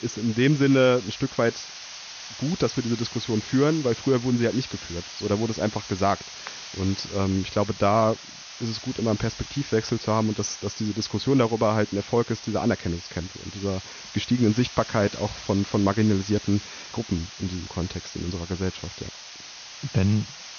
ist in dem Sinne ein Stück weit gut, dass wir diese Diskussion führen, weil früher wurden sie halt nicht geführt. So, da wurde es einfach gesagt. Und ähm, ich glaube, da ist es gut, immer einen Perspektivwechsel zu haben und dass, dass diese Diskussion darüber halt ein Erfolg ist dieser Anerkennungskämpfe und dieser gestiegenen Sichtbarkeit auch von von marginalisierten Gruppen in diesem Kontext, in unserer Gesellschaft, ja. Wenn